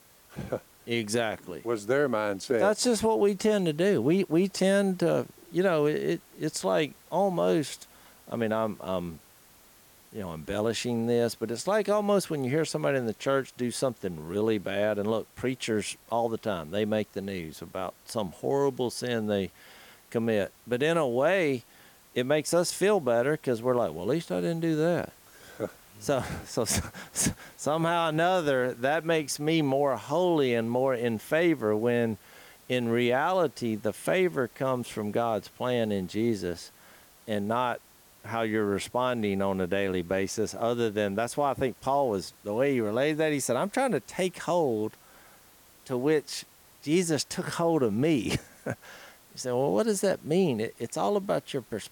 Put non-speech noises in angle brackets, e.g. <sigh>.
<laughs> exactly. Was their mindset. That's just what we tend to do. We we tend to, you know, it it's like almost I mean, I'm I'm you know, embellishing this, but it's like almost when you hear somebody in the church do something really bad and look, preachers all the time they make the news about some horrible sin they commit. But in a way, it makes us feel better because we're like, Well, at least I didn't do that. So, so, so somehow another that makes me more holy and more in favor when, in reality, the favor comes from God's plan in Jesus, and not how you're responding on a daily basis. Other than that's why I think Paul was the way he related that. He said, "I'm trying to take hold," to which Jesus took hold of me. <laughs> you say, "Well, what does that mean?" It, it's all about your